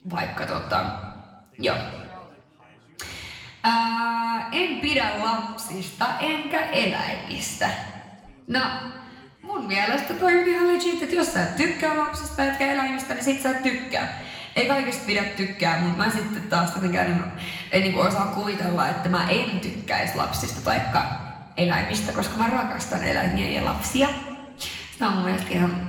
Vaikka tota, joo. En pidä lapsista enkä eläimistä. No, mun mielestä toi on ihan legit, että jos sä et tykkää lapsista etkä eläimistä, niin sit sä et tykkää. Ei kaikesta pidä tykkää, mutta mä sitten taas tietenkään en, en niin osaa kuvitella, että mä en tykkäisi lapsista taikka eläimistä, koska mä rakastan eläimiä ja lapsia. Se on mun mielestä ihan